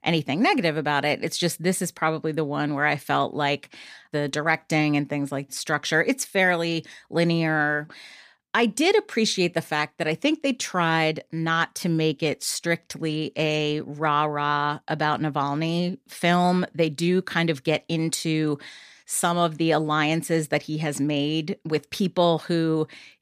anything negative about it. It's just this is probably the one where I felt like the directing and things like structure, it's fairly linear. I did appreciate the fact that I think they tried not to make it strictly a rah rah about Navalny film. They do kind of get into. Some of the alliances that he has made with people who